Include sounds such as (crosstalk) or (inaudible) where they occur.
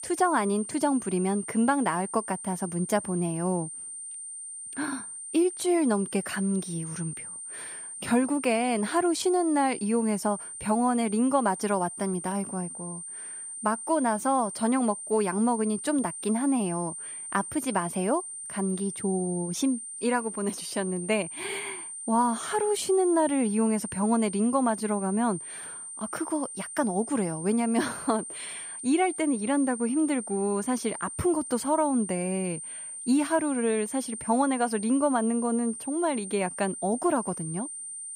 투정 아닌 투정 부리면 금방 나을 것 같아서 문자 보내요. 일주일 넘게 감기 울음표. 결국엔 하루 쉬는 날 이용해서 병원에 링거 맞으러 왔답니다. 아이고, 아이고. 맞고 나서 저녁 먹고 약 먹으니 좀 낫긴 하네요. 아프지 마세요. 감기 조심. 이라고 보내주셨는데, 와, 하루 쉬는 날을 이용해서 병원에 링거 맞으러 가면, 아, 그거 약간 억울해요. 왜냐면, (laughs) 일할 때는 일한다고 힘들고, 사실 아픈 것도 서러운데, 이 하루를 사실 병원에 가서 링거 맞는 거는 정말 이게 약간 억울하거든요?